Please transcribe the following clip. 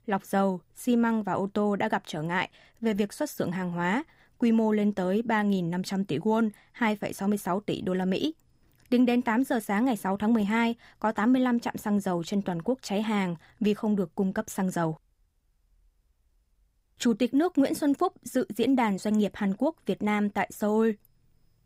lọc dầu, xi măng và ô tô đã gặp trở ngại về việc xuất xưởng hàng hóa, quy mô lên tới 3.500 tỷ won, 2,66 tỷ đô la Mỹ. Đến đến 8 giờ sáng ngày 6 tháng 12, có 85 trạm xăng dầu trên toàn quốc cháy hàng vì không được cung cấp xăng dầu. Chủ tịch nước Nguyễn Xuân Phúc dự diễn đàn doanh nghiệp Hàn Quốc Việt Nam tại Seoul.